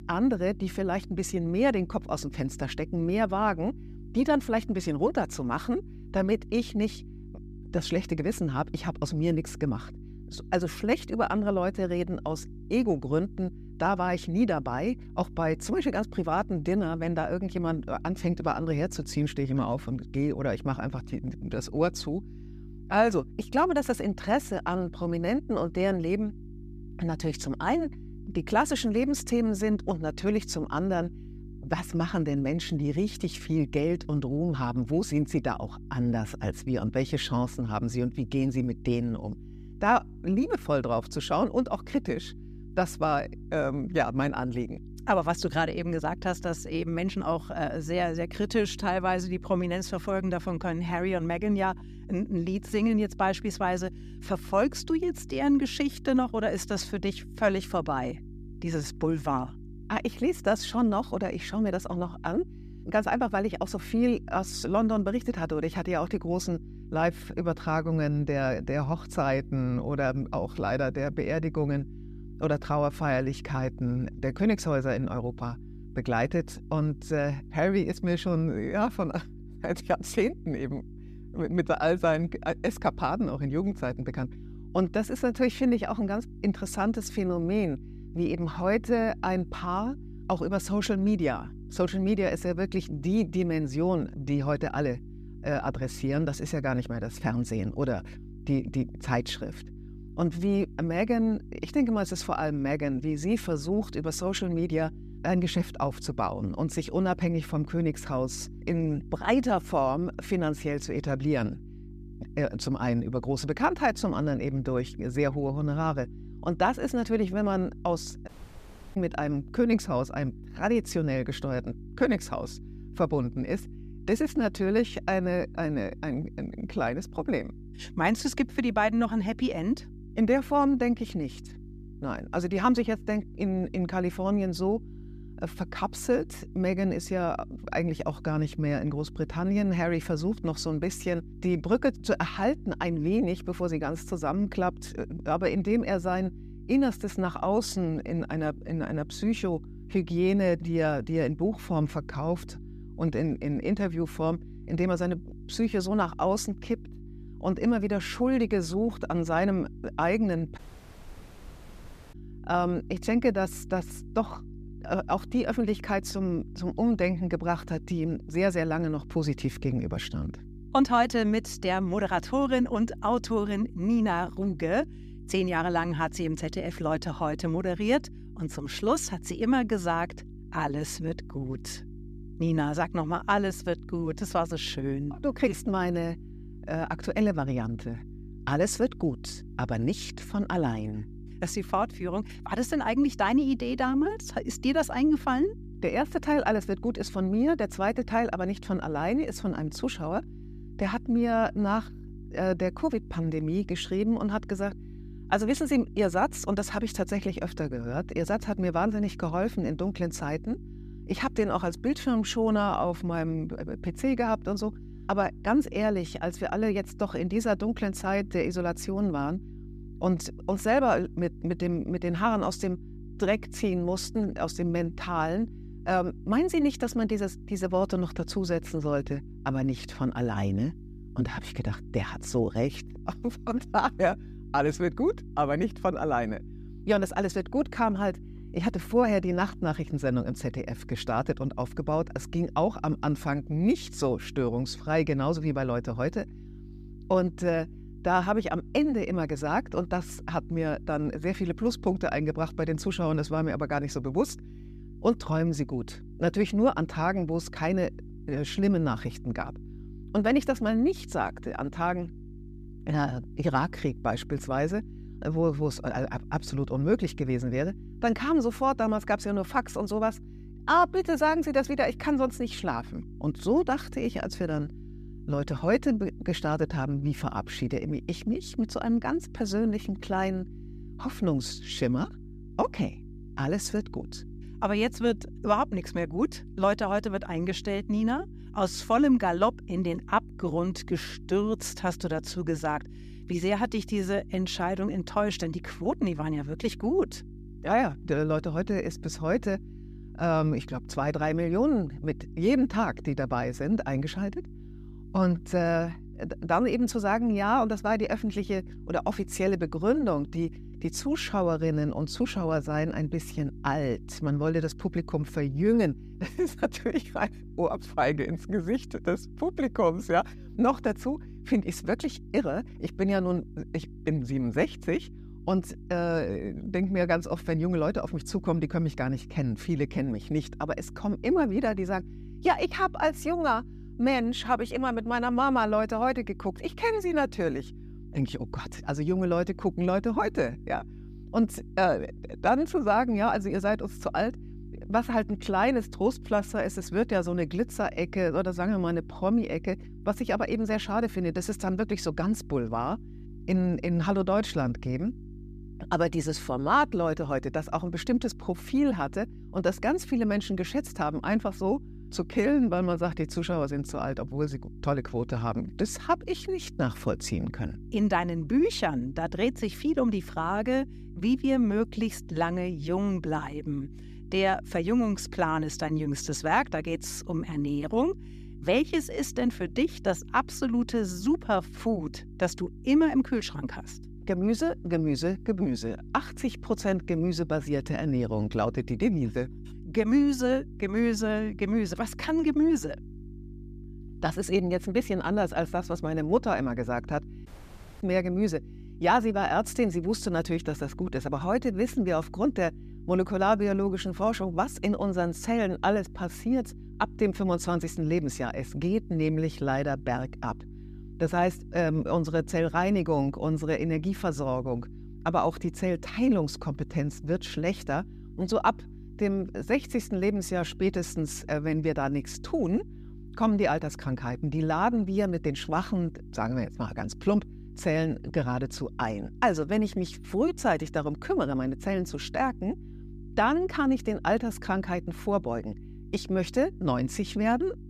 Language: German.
andere, die vielleicht ein bisschen mehr den Kopf aus dem Fenster stecken, mehr wagen, die dann vielleicht ein bisschen runter zu machen, damit ich nicht das schlechte Gewissen habe, ich habe aus mir nichts gemacht. Also schlecht über andere Leute reden aus Ego-Gründen. Da war ich nie dabei. Auch bei zum Beispiel ganz privaten Dinner, wenn da irgendjemand anfängt, über andere herzuziehen, stehe ich immer auf und gehe oder ich mache einfach die, das Ohr zu. Also, ich glaube, dass das Interesse an Prominenten und deren Leben natürlich zum einen die klassischen Lebensthemen sind und natürlich zum anderen, was machen denn Menschen, die richtig viel Geld und Ruhm haben? Wo sind sie da auch anders als wir und welche Chancen haben sie und wie gehen sie mit denen um? Da liebevoll drauf zu schauen und auch kritisch. Das war ähm, ja, mein Anliegen. Aber was du gerade eben gesagt hast, dass eben Menschen auch äh, sehr, sehr kritisch teilweise die Prominenz verfolgen, davon können Harry und Meghan ja ein, ein Lied singen jetzt beispielsweise. Verfolgst du jetzt deren Geschichte noch oder ist das für dich völlig vorbei, dieses Boulevard? Ah, ich lese das schon noch oder ich schaue mir das auch noch an. Ganz einfach, weil ich auch so viel aus London berichtet hatte oder ich hatte ja auch die großen Live-Übertragungen der, der Hochzeiten oder auch leider der Beerdigungen oder Trauerfeierlichkeiten der Königshäuser in Europa begleitet und äh, Harry ist mir schon ja von äh, Jahrzehnten eben mit, mit all seinen Eskapaden auch in Jugendzeiten bekannt und das ist natürlich finde ich auch ein ganz interessantes Phänomen wie eben heute ein Paar auch über Social Media Social Media ist ja wirklich die Dimension die heute alle äh, adressieren das ist ja gar nicht mehr das Fernsehen oder die die Zeitschrift und wie Megan, ich denke mal, es ist vor allem Megan, wie sie versucht, über Social Media ein Geschäft aufzubauen und sich unabhängig vom Königshaus in breiter Form finanziell zu etablieren. Zum einen über große Bekanntheit, zum anderen eben durch sehr hohe Honorare. Und das ist natürlich, wenn man aus mit einem Königshaus, einem traditionell gesteuerten Königshaus verbunden ist, das ist natürlich eine, eine, ein, ein kleines Problem. Meinst du, es gibt für die beiden noch ein Happy End? In der Form denke ich nicht. Nein, also die haben sich jetzt denk in, in Kalifornien so verkapselt. Megan ist ja eigentlich auch gar nicht mehr in Großbritannien. Harry versucht noch so ein bisschen die Brücke zu erhalten, ein wenig, bevor sie ganz zusammenklappt. Aber indem er sein Innerstes nach außen in einer, in einer Psychohygiene, die er, die er in Buchform verkauft und in, in Interviewform, indem er seine Psyche so nach außen kippt. Und immer wieder Schuldige sucht an seinem eigenen persönlichen Ähm, ich denke, dass das doch äh, auch die Öffentlichkeit zum, zum Umdenken gebracht hat, die ihm sehr, sehr lange noch positiv gegenüberstand. Und heute mit der Moderatorin und Autorin Nina Ruge. Zehn Jahre lang hat sie im ZDF Leute heute moderiert und zum Schluss hat sie immer gesagt: Alles wird gut. Nina, sag noch mal: Alles wird gut. Das war so schön. Du kriegst meine. Äh, aktuelle Variante. Alles wird gut, aber nicht von allein. Das ist die Fortführung. War das denn eigentlich deine Idee damals? Ist dir das eingefallen? Der erste Teil, alles wird gut, ist von mir. Der zweite Teil, aber nicht von allein, ist von einem Zuschauer. Der hat mir nach äh, der Covid-Pandemie geschrieben und hat gesagt, also wissen Sie, Ihr Satz, und das habe ich tatsächlich öfter gehört, Ihr Satz hat mir wahnsinnig geholfen in dunklen Zeiten. Ich habe den auch als Bildschirmschoner auf meinem PC gehabt und so. Aber ganz ehrlich, als wir alle jetzt doch in dieser dunklen Zeit der Isolation waren und uns selber mit, mit, dem, mit den Haaren aus dem Dreck ziehen mussten, aus dem Mentalen, ähm, meinen Sie nicht, dass man dieses, diese Worte noch dazusetzen sollte, aber nicht von alleine? Und da habe ich gedacht, der hat so recht. von daher, alles wird gut, aber nicht von alleine. Ja, und das alles wird gut kam halt, ich hatte vorher die Nachtnachrichtensendung im ZDF gestartet und aufgebaut. Es ging auch am Anfang nicht so störungsfrei, genauso wie bei Leute heute. Und äh, da habe ich am Ende immer gesagt, und das hat mir dann sehr viele Pluspunkte eingebracht bei den Zuschauern. Das war mir aber gar nicht so bewusst. Und träumen Sie gut. Natürlich nur an Tagen, wo es keine äh, schlimmen Nachrichten gab. Und wenn ich das mal nicht sagte an Tagen, äh, Irakkrieg beispielsweise wo es absolut unmöglich gewesen wäre. Dann kam sofort, damals gab es ja nur Fax und sowas, ah, bitte sagen Sie das wieder, ich kann sonst nicht schlafen. Und so dachte ich, als wir dann Leute heute gestartet haben, wie verabschiede ich mich mit so einem ganz persönlichen kleinen Hoffnungsschimmer? Okay, alles wird gut. Aber jetzt wird überhaupt nichts mehr gut. Leute heute wird eingestellt, Nina. Aus vollem Galopp in den Abgrund gestürzt, hast du dazu gesagt. Wie sehr hat dich diese Entscheidung enttäuscht? Denn die Quoten, die waren ja wirklich gut. Ja, ja, die Leute, heute ist bis heute, ich glaube, zwei, drei Millionen mit jedem Tag, die dabei sind, eingeschaltet. Und dann eben zu sagen, ja, und das war die öffentliche oder offizielle Begründung, die die Zuschauerinnen und Zuschauer seien ein bisschen alt. Man wollte das Publikum verjüngen. Das ist natürlich eine Ohr-Feige ins Gesicht des Publikums. Ja? Noch dazu finde ich es wirklich irre. Ich bin ja nun, ich bin 67 und äh, denke mir ganz oft, wenn junge Leute auf mich zukommen, die können mich gar nicht kennen. Viele kennen mich nicht. Aber es kommen immer wieder, die sagen, ja, ich habe als junger Mensch, habe ich immer mit meiner Mama Leute heute geguckt. Ich kenne sie natürlich. Denke ich, oh Gott, also junge Leute gucken Leute heute, ja. Und äh, dann zu sagen, ja, also ihr seid uns zu alt, was halt ein kleines Trostpflaster ist, es wird ja so eine Glitzerecke oder sagen wir mal eine Promi-Ecke, was ich aber eben sehr schade finde, dass es dann wirklich so ganz Boulevard in in Hallo Deutschland geben. Aber dieses Format, Leute, heute, das auch ein bestimmtes Profil hatte und das ganz viele Menschen geschätzt haben, einfach so zu killen, weil man sagt, die Zuschauer sind zu alt, obwohl sie tolle Quote haben. Das habe ich nicht nachvollziehen können. In deinen Büchern, da dreht sich viel um die Frage, wie wir möglichst lange jung bleiben. Der Verjüngungsplan ist dein jüngstes Werk, da geht es um Ernährung. Welches ist denn für dich das absolute Superfood, das du immer im Kühlschrank hast? Gemüse, Gemüse, Gemüse. 80 Prozent gemüsebasierte Ernährung lautet die Devise. Gemüse, Gemüse, Gemüse. Was kann Gemüse? Das ist eben jetzt ein bisschen anders als das, was meine Mutter immer gesagt hat. ist mehr Gemüse. Ja, sie war Ärztin, sie wusste natürlich, dass das gut ist. Aber heute wissen wir aufgrund der molekularbiologischen Forschung, was in unseren Zellen alles passiert ab dem 25. Lebensjahr. Es geht nämlich leider bergab. Das heißt, unsere Zellreinigung, unsere Energieversorgung, aber auch die Zellteilungskompetenz wird schlechter. Und so ab dem 60. Lebensjahr spätestens, wenn wir da nichts tun, kommen die Alterskrankheiten. Die laden wir mit den schwachen, sagen wir jetzt mal ganz plump, Zellen geradezu ein. Also wenn ich mich frühzeitig darum kümmere, meine Zellen zu stärken, dann kann ich den Alterskrankheiten vorbeugen. Ich möchte 90 werden